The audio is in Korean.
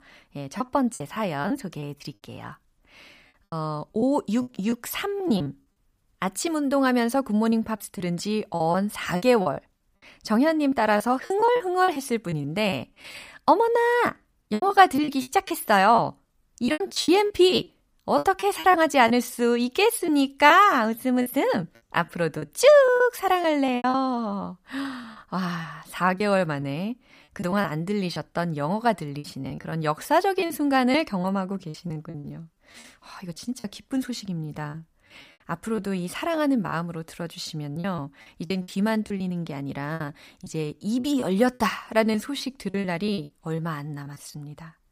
첫 번째 사연 소개해드릴게요. 어, 5663님 아침 운동하면서 굿모닝 팝스 들은지 어언 4개월. 정현님 따라서 흥얼흥얼 했을 뿐인데 어머나 영어가 들리기 시작했어요. 이런 GMP 어떻게 사랑하지 않을 수 있겠습니까? 웃음 웃음 앞으로도 쭉 사랑할래요. 와 4개월 만에 그동안 안 들리셨던 영어가 들리시는 그런 역사적인 순간을 경험하고 계시는군요. 와, 이거 진짜 기쁜 소식입니다. 앞으로도 이 사랑하는 마음으로 들어주시면요. 이젠 귀만 뚫리는 게 아니라 이제 입이 열렸다라는 소식 들을 날이 얼마 안 남았습니다.